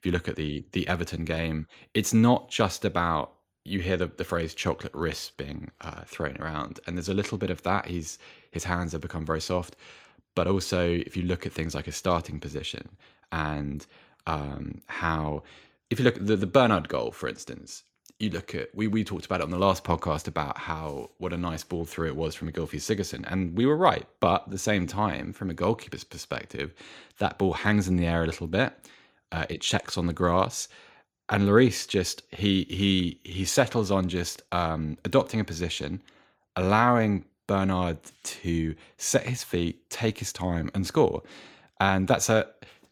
you look at the, the Everton game, it's not just about, you hear the, the phrase chocolate wrists being uh, thrown around. And there's a little bit of that. He's, his hands have become very soft. But also if you look at things like a starting position and um, how, if you look at the, the Bernard goal, for instance. You look at we we talked about it on the last podcast about how what a nice ball through it was from a Gulfie Sigerson. And we were right. But at the same time, from a goalkeeper's perspective, that ball hangs in the air a little bit. Uh, it checks on the grass. And Larice just he he he settles on just um adopting a position, allowing Bernard to set his feet, take his time and score. And that's a